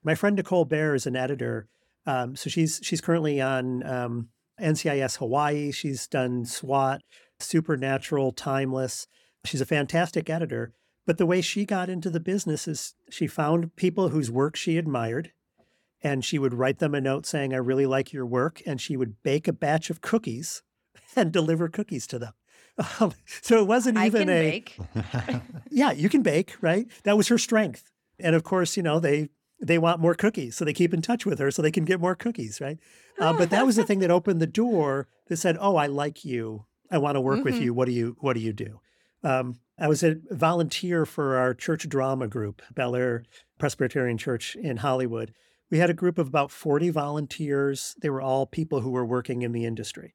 My friend Nicole Baer is an editor, um, so she's she's currently on um, NCIS Hawaii. She's done SWAT, Supernatural, Timeless. She's a fantastic editor. But the way she got into the business is she found people whose work she admired, and she would write them a note saying, "I really like your work," and she would bake a batch of cookies, and deliver cookies to them. so it wasn't even a. I can a, bake. yeah, you can bake, right? That was her strength, and of course, you know, they, they want more cookies, so they keep in touch with her, so they can get more cookies, right? uh, but that was the thing that opened the door. That said, oh, I like you. I want to work mm-hmm. with you. What do you What do you do? Um, I was a volunteer for our church drama group, Bel Air Presbyterian Church in Hollywood. We had a group of about forty volunteers. They were all people who were working in the industry,